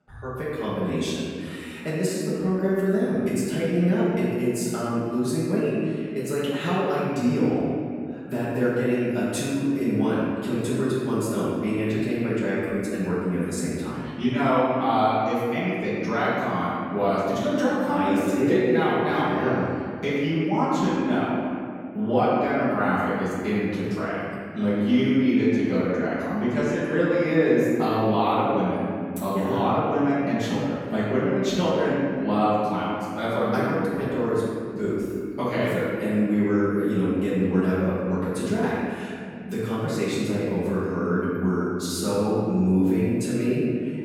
perfect combination, and this is the program for them. It's tightening up. It, it's um, losing weight. It's like how ideal. That they're getting a two in one, killing two birds with one stone, being entertained by drag queens and working at the same time. You know, uh, if anything, DragCon was. Did you go to DragCon? I did. did. Now, now yeah. if you want to know what demographic is into drag, mm-hmm. like you needed to go to DragCon because it really is a lot of women, a yeah. lot of women and children. Like women and children love clowns. That's what I'm I gonna worked mean. Pandora's booth. Okay. With her, and we were, you know, getting the word out about workouts of drag. The conversations I overheard were so moving to me.